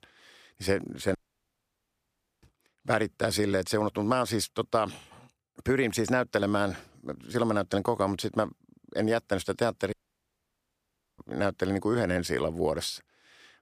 niin, se sen, värittää silleen, että se on mutta mä siis tota, pyrin siis näyttelemään, silloin mä näyttelin koko ajan, mutta sitten mä en jättänyt sitä teatteria näyttelin niin yhden ensi vuodessa.